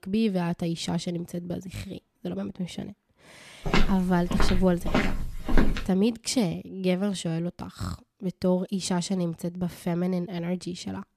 ואת האישה שנמצאת בזה. זכרי, זה לא באמת משנה, אבל תחשבו על זה רגע. תמיד כשגבר שואל אותך, בתור אישה שנמצאת ב אנרגי שלה,